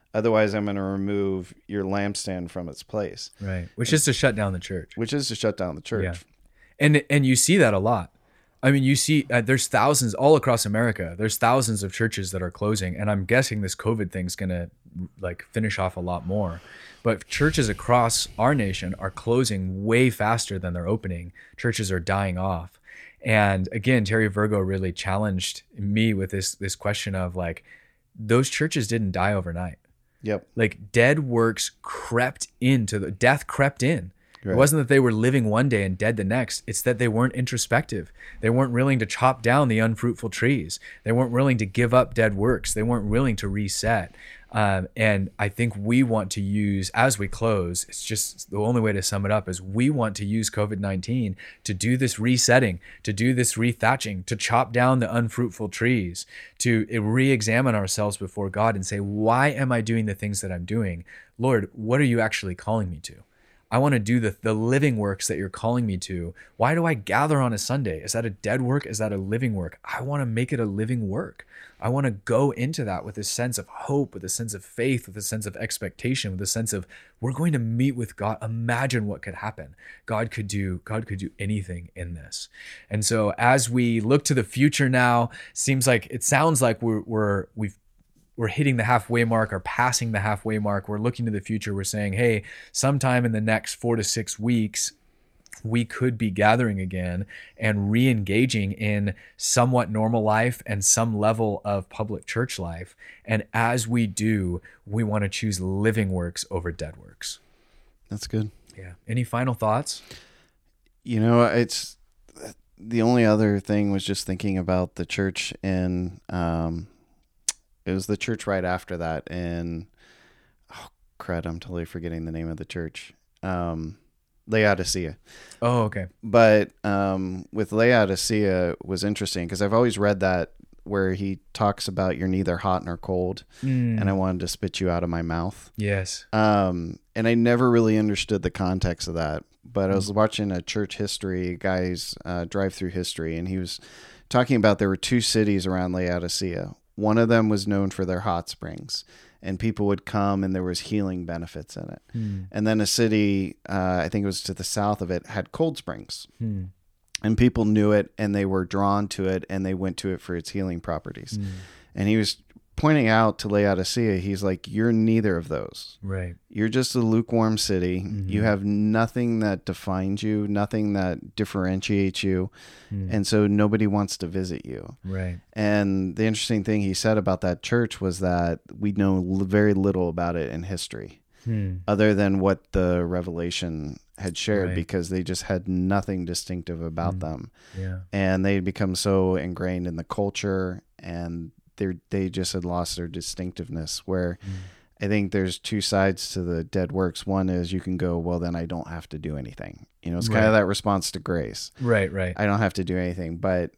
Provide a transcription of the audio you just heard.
otherwise i'm going to remove your lampstand from its place right which and, is to shut down the church which is to shut down the church yeah. And, and you see that a lot. I mean, you see, uh, there's thousands all across America, there's thousands of churches that are closing. And I'm guessing this COVID thing's going to like finish off a lot more. But churches across our nation are closing way faster than they're opening. Churches are dying off. And again, Terry Virgo really challenged me with this, this question of like, those churches didn't die overnight. Yep. Like, dead works crept into the, death crept in. Good. It wasn't that they were living one day and dead the next. it's that they weren't introspective. they weren't willing to chop down the unfruitful trees. they weren't willing to give up dead works, they weren't willing to reset. Um, and I think we want to use as we close, it's just it's the only way to sum it up is we want to use COVID-19 to do this resetting, to do this rethatching, to chop down the unfruitful trees to re-examine ourselves before God and say, why am I doing the things that I'm doing Lord, what are you actually calling me to? i want to do the, the living works that you're calling me to why do i gather on a sunday is that a dead work is that a living work i want to make it a living work i want to go into that with a sense of hope with a sense of faith with a sense of expectation with a sense of we're going to meet with god imagine what could happen god could do god could do anything in this and so as we look to the future now seems like it sounds like we're, we're we've we're hitting the halfway mark or passing the halfway mark. We're looking to the future. We're saying, hey, sometime in the next four to six weeks, we could be gathering again and reengaging in somewhat normal life and some level of public church life. And as we do, we want to choose living works over dead works. That's good. Yeah. Any final thoughts? You know, it's the only other thing was just thinking about the church in, um, it was the church right after that. And, oh, crap! I'm totally forgetting the name of the church um, Laodicea. Oh, okay. But um, with Laodicea, it was interesting because I've always read that where he talks about you're neither hot nor cold. Mm. And I wanted to spit you out of my mouth. Yes. Um, and I never really understood the context of that. But mm. I was watching a church history guy's uh, drive through history, and he was talking about there were two cities around Laodicea one of them was known for their hot springs and people would come and there was healing benefits in it mm. and then a city uh, i think it was to the south of it had cold springs mm. and people knew it and they were drawn to it and they went to it for its healing properties mm. and he was Pointing out to Laodicea, he's like, You're neither of those. Right. You're just a lukewarm city. Mm-hmm. You have nothing that defines you, nothing that differentiates you. Mm. And so nobody wants to visit you. Right. And the interesting thing he said about that church was that we know l- very little about it in history, mm. other than what the revelation had shared, right. because they just had nothing distinctive about mm. them. Yeah. And they had become so ingrained in the culture and they just had lost their distinctiveness where mm-hmm. i think there's two sides to the dead works one is you can go well then i don't have to do anything you know it's right. kind of that response to grace right right i don't have to do anything but